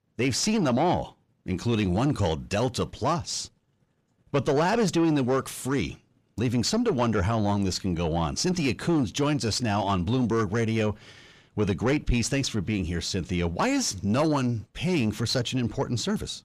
They've seen them all, including one called Delta Plus. But the lab is doing the work free. Leaving some to wonder how long this can go on. Cynthia Coons joins us now on Bloomberg Radio with a great piece. Thanks for being here, Cynthia. Why is no one paying for such an important service?